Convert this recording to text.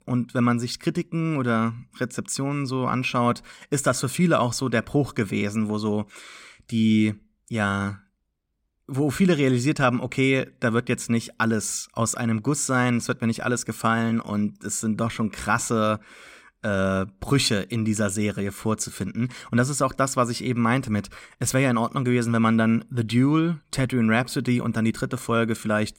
Und wenn man sich Kritiken oder Rezeptionen so anschaut, ist das für viele auch so der Bruch gewesen, wo so die, ja, wo viele realisiert haben, okay, da wird jetzt nicht alles aus einem Guss sein, es wird mir nicht alles gefallen und es sind doch schon krasse... Brüche in dieser Serie vorzufinden und das ist auch das, was ich eben meinte mit. Es wäre ja in Ordnung gewesen, wenn man dann the Duel Tattoo Rhapsody und dann die dritte Folge vielleicht